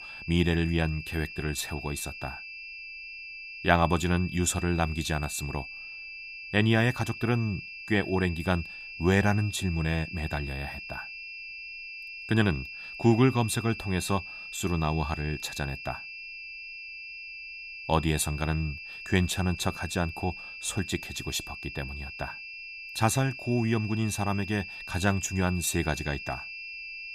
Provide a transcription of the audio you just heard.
미래를 위한 계획들을 세우고 있었다. 양아버지는 유서를 남기지 않았으므로 애니아의 가족들은 꽤 오랜 기간 왜?라는 질문에 매달려야 했다. 그녀는 구글 검색을 통해서 수르나우하를 찾아 냈다. 어디에선가는 괜찮은 척 하지 않고 솔직해지고 싶었기 때문이었다. 자살 고위험군인 사람에게 가장 중요한 세 가지가 있다.